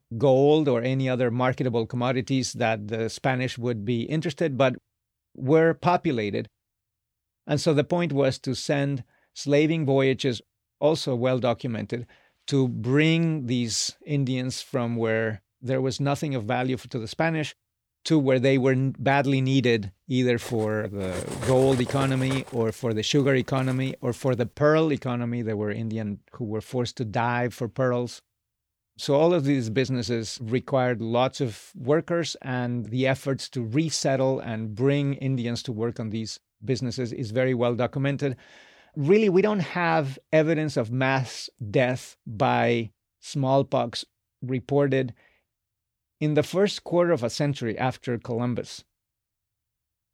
gold or any other marketable commodities that the spanish would be interested but were populated and so the point was to send slaving voyages also well documented to bring these indians from where there was nothing of value to the spanish to where they were badly needed, either for the gold economy or for the sugar economy or for the pearl economy. There were Indians who were forced to dive for pearls. So, all of these businesses required lots of workers, and the efforts to resettle and bring Indians to work on these businesses is very well documented. Really, we don't have evidence of mass death by smallpox reported. In the first quarter of a century after Columbus,